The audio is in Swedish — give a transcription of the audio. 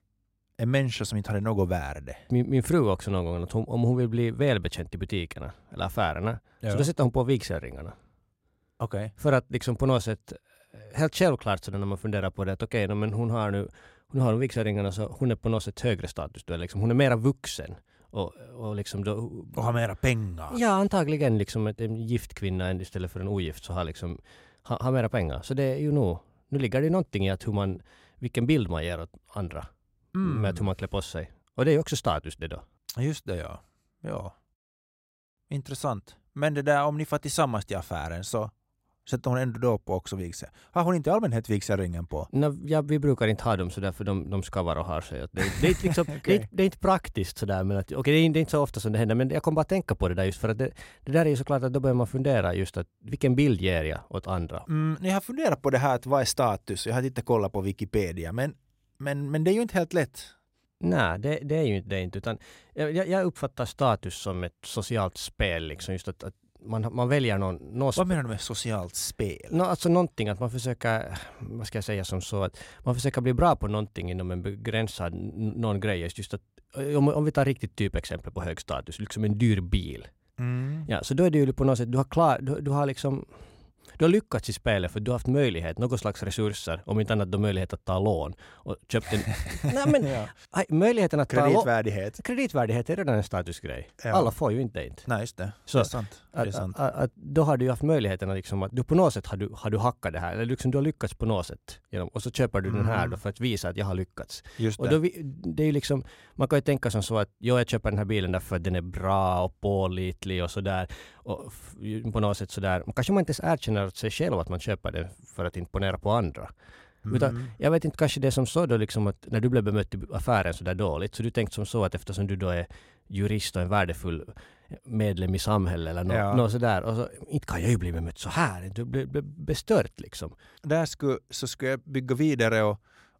en människa som inte hade något värde. Min, min fru också någon gång. Hon, om hon vill bli välbetjänt i butikerna, eller affärerna, ja. så då sitter hon på vigselringarna. Okej. Okay. För att liksom på något sätt... Helt självklart när man funderar på det att okej, no, men hon har nu, hon har så hon är på något sätt högre status då liksom, Hon är mer vuxen. Och, och, liksom då, och har mer pengar. Ja, antagligen liksom, ett, en gift kvinna istället för en ogift så har liksom, ha, har mera pengar. Så det är ju you know, nu ligger det någonting i att hur man, vilken bild man ger åt andra. Mm. Med att hur man klär på sig. Och det är ju också status det då. Just det ja. Ja. Intressant. Men det där om ni får tillsammans i affären så sätter hon ändå då på vigsel. Har hon inte i allmänhet ringen på? No, ja, vi brukar inte ha dem sådär, för de, de skavar och har sig. Det, det, är, inte liksom, okay. det, det är inte praktiskt sådär. Okay, det, det är inte så ofta som det händer, men jag kommer bara att tänka på det där. just för att det, det där är ju såklart att då behöver man fundera just att vilken bild ger jag åt andra? Ni mm, har funderat på det här att vad är status? Jag har kollat på Wikipedia. Men, men, men det är ju inte helt lätt. Nej, det, det är ju inte det. Inte, utan jag, jag uppfattar status som ett socialt spel. Liksom, just att, att man, man väljer någon, någon... Vad menar du med socialt spel? No, alltså någonting att man försöker... Vad ska jag säga som så att... Man försöker bli bra på någonting inom en begränsad... Någon grej. Just att, om, om vi tar riktigt typexempel på hög status. Liksom en dyr bil. Mm. Ja, så då är det ju på något sätt. Du har klar... Du, du har liksom... Du har lyckats i spelet för att du har haft möjlighet, något slags resurser, om inte annat då möjlighet att ta lån. Och köpt en. Nej men! ja. Möjligheten att ta lån. Kreditvärdighet. Kreditvärdighet är redan en statusgrej. Ja. Alla får ju inte, inte. Nej, det. Nej, det. är sant. Att, är sant. Att, att, att då har du ju haft möjligheten att liksom... Att du på något sätt har du, har du hackat det här. Eller du, liksom, du har lyckats på något sätt. You know? Och så köper du mm-hmm. den här då för att visa att jag har lyckats. Just och det. Då vi, det är liksom, man kan ju tänka som så att... jag köper den här bilen därför att den är bra och pålitlig och så där. Och, på något sätt sådär, där. Men kanske man inte ens erkänner att sig själv att man köper det för att imponera på andra. Mm-hmm. Jag vet inte, kanske det är som sa då liksom att när du blev bemött i affären så där dåligt så du tänkt som så att eftersom du då är jurist och en värdefull medlem i samhället eller något, ja. något sådär och så, Inte kan jag ju bli bemött så här. Du blir bestört liksom. Där så skulle jag bygga vidare och,